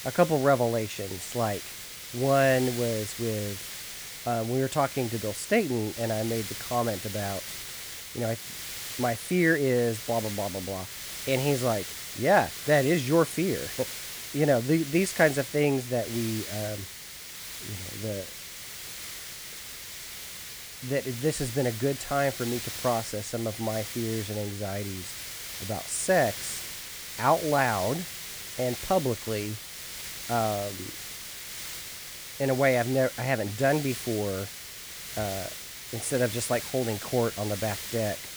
a couple revelations. Like one was with, uh, we were talking to Bill Staten, and I made the comment about, you know i th- my fear is blah blah blah blah blah and he's like yeah that is your fear you know the these kinds of things that we um you know the that this has been a good time for me to process some of my fears and anxieties about sex out loud and publicly um in a way i've never i haven't done before uh instead of just like holding court on the back deck